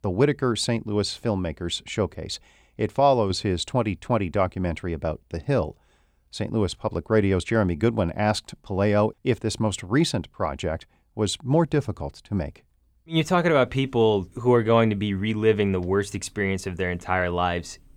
the Whitaker St. Louis Filmmakers Showcase. It follows his 2020 documentary about the Hill. St. Louis Public Radio's Jeremy Goodwin asked Paleo if this most recent project was more difficult to make. You're talking about people who are going to be reliving the worst experience of their entire lives